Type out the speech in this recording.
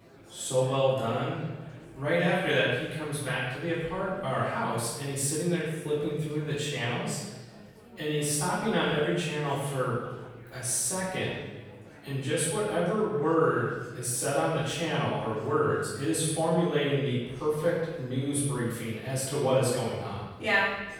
so well done. Right after that, he comes back to the apart or house, and he's sitting there flipping through the channels, and he's stopping on every channel for a second, and just whatever word is said on the channel or words, it is formulating the perfect news briefing as to what is going on. Yeah.